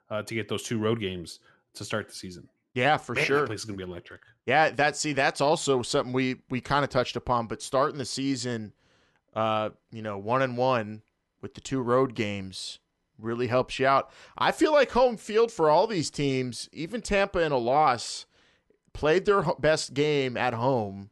uh, to get those two road games to start the season. Yeah, for Man, sure. That place is going to be electric. Yeah, that. See, that's also something we we kind of touched upon. But starting the season, uh, you know, one and one with the two road games really helps you out. I feel like home field for all these teams, even Tampa, in a loss. Played their best game at home